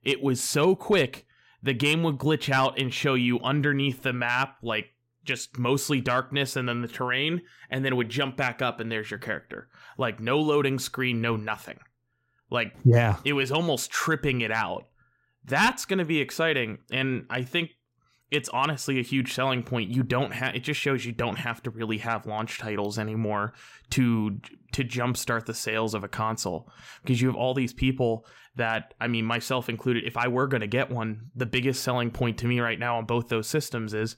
it was so quick the game would glitch out and show you underneath the map like just mostly darkness and then the terrain and then it would jump back up and there's your character like no loading screen no nothing like yeah, it was almost tripping it out. That's going to be exciting, and I think it's honestly a huge selling point. You don't have it; just shows you don't have to really have launch titles anymore to to jumpstart the sales of a console. Because you have all these people that, I mean, myself included. If I were going to get one, the biggest selling point to me right now on both those systems is